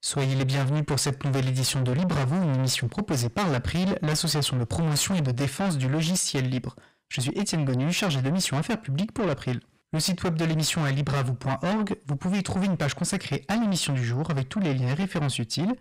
Soyez les bienvenus pour cette nouvelle édition de Libre à vous, une émission proposée par l'April, l'association de promotion et de défense du logiciel libre. Je suis Étienne Gonu, chargé de mission Affaires publiques pour l'April. Le site web de l'émission est libravo.org. Vous pouvez y trouver une page consacrée à l'émission du jour avec tous les liens et références utiles